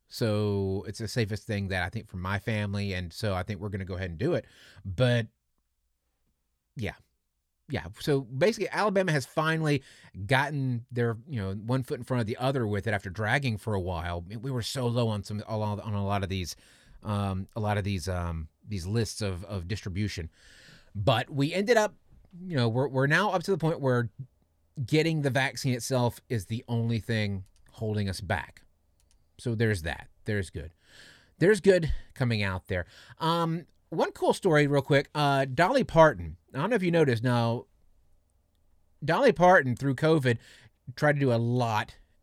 so it's the safest thing that i think for my family and so i think we're going to go ahead and do it but yeah yeah so basically alabama has finally gotten their you know one foot in front of the other with it after dragging for a while I mean, we were so low on some on a lot of these um, a lot of these, um, these lists of, of distribution. But we ended up, you know, we're, we're now up to the point where getting the vaccine itself is the only thing holding us back. So there's that, there's good. There's good coming out there. Um, one cool story real quick, uh, Dolly Parton, I don't know if you noticed now, Dolly Parton through COVID tried to do a lot